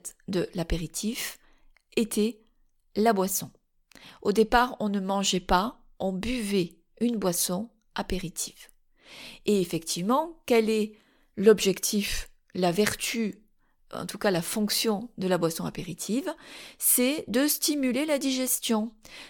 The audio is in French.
de l'apéritif était la boisson. Au départ, on ne mangeait pas, on buvait une boisson apéritif. Et effectivement, quel est l'objectif, la vertu, en tout cas la fonction de la boisson apéritive, c'est de stimuler la digestion,